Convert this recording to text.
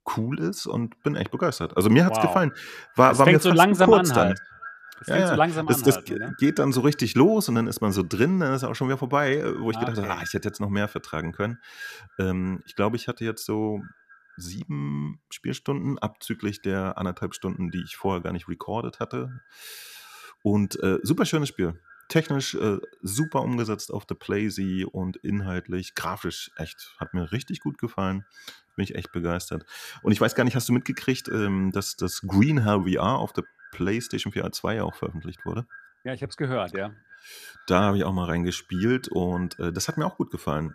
cool ist und bin echt begeistert. Also, mir hat wow. War, es gefallen. Es jetzt so langsam an halt. Das, ja, ja. Langsam das, das anhalten, g- geht dann so richtig los und dann ist man so drin, dann ist auch schon wieder vorbei, wo ich ah, gedacht okay. habe, ah, ich hätte jetzt noch mehr vertragen können. Ähm, ich glaube, ich hatte jetzt so sieben Spielstunden abzüglich der anderthalb Stunden, die ich vorher gar nicht recorded hatte. Und äh, super schönes Spiel. Technisch äh, super umgesetzt auf The play und inhaltlich, grafisch echt, hat mir richtig gut gefallen. Bin ich echt begeistert. Und ich weiß gar nicht, hast du mitgekriegt, ähm, dass das Green Hell VR auf der PlayStation 4 a 2 ja auch veröffentlicht wurde. Ja, ich habe es gehört, ja. Da habe ich auch mal reingespielt und äh, das hat mir auch gut gefallen.